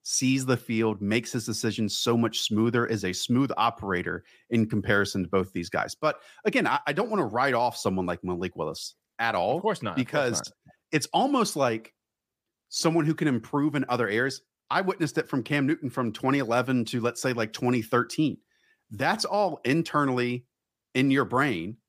Sees the field makes his decisions so much smoother, is a smooth operator in comparison to both these guys. But again, I, I don't want to write off someone like Malik Willis at all, of course not, because course not. it's almost like someone who can improve in other areas. I witnessed it from Cam Newton from 2011 to let's say like 2013. That's all internally in your brain,